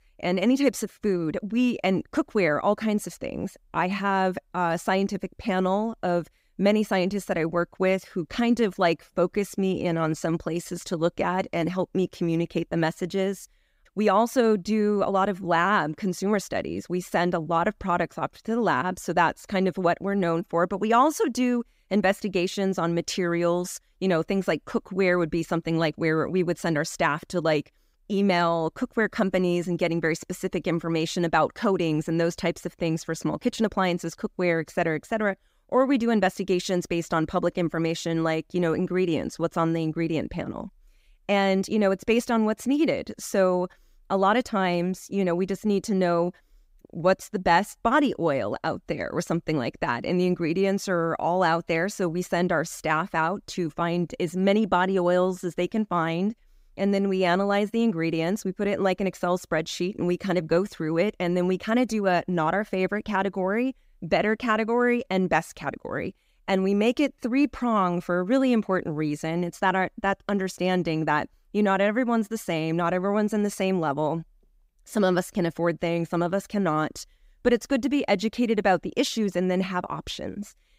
and any types of food. We and cookware, all kinds of things. I have a scientific panel of Many scientists that I work with who kind of like focus me in on some places to look at and help me communicate the messages. We also do a lot of lab consumer studies. We send a lot of products off to the lab. So that's kind of what we're known for. But we also do investigations on materials. You know, things like cookware would be something like where we would send our staff to like email cookware companies and getting very specific information about coatings and those types of things for small kitchen appliances, cookware, et cetera, et cetera or we do investigations based on public information like you know ingredients what's on the ingredient panel and you know it's based on what's needed so a lot of times you know we just need to know what's the best body oil out there or something like that and the ingredients are all out there so we send our staff out to find as many body oils as they can find and then we analyze the ingredients we put it in like an excel spreadsheet and we kind of go through it and then we kind of do a not our favorite category Better category and best category, and we make it three prong for a really important reason. It's that that understanding that you not everyone's the same, not everyone's in the same level. Some of us can afford things, some of us cannot. But it's good to be educated about the issues and then have options.